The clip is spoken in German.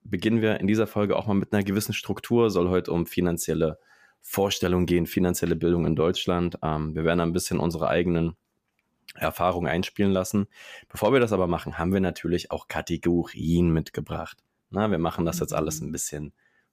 beginnen wir in dieser Folge auch mal mit einer gewissen Struktur. Soll heute um finanzielle Vorstellung gehen finanzielle Bildung in Deutschland. Wir werden ein bisschen unsere eigenen Erfahrungen einspielen lassen. Bevor wir das aber machen, haben wir natürlich auch Kategorien mitgebracht. Na, wir machen das jetzt alles ein bisschen